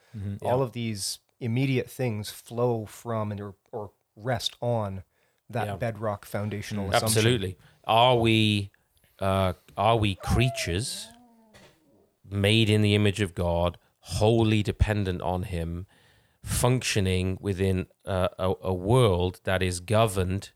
all yeah. of these immediate things flow from and are, or rest on that yeah. bedrock foundational mm-hmm. assumption absolutely are we uh, are we creatures Made in the image of God, wholly dependent on Him, functioning within a, a world that is governed